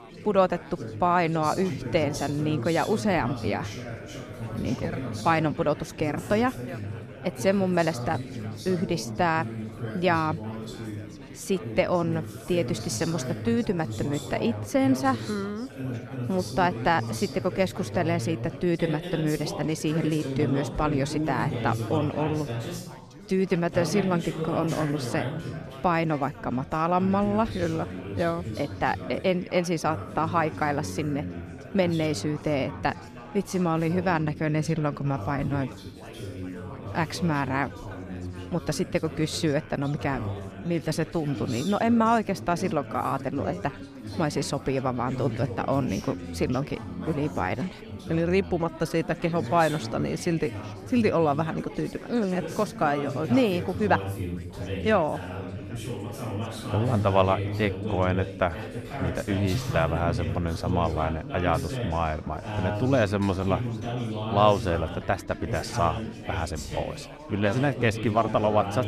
pudotettu painoa yhteensä niinku, ja useampia niin painonpudotuskertoja. Se mun mielestä yhdistää ja sitten on tietysti semmoista tyytymättömyyttä itseensä, mm. mutta että sitten kun keskustelee siitä tyytymättömyydestä, niin siihen liittyy myös paljon sitä, että on ollut tyytymätön silloinkin, kun on ollut se paino vaikka matalammalla. Kyllä, joo. Että en, ensin saattaa haikailla sinne menneisyyteen, että vitsi mä olin hyvän näköinen silloin, kun mä painoin X määrää. Mutta sitten kun kysyy, että no mikä, miltä se tuntui, niin no en mä oikeastaan silloinkaan ajatellut, että mä olisin sopiva, vaan tuntui, että on niin silloinkin ylipainoinen. Eli riippumatta siitä kehon painosta, niin silti, silti ollaan vähän niinku tyytyväisiä, mm, että koskaan ei ole niin, kun hyvä. Joo. Jollain tavalla itse koen, että Niitä yhdistää vähän semmoinen samanlainen ajatusmaailma, että ne tulee semmoisella lauseella, että tästä pitäisi saada vähän sen pois. Yleensä ne no.